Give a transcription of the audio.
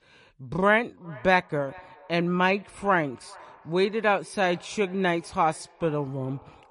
Brent Becker and Mike Franks, waited outside Suge Knight's hospital room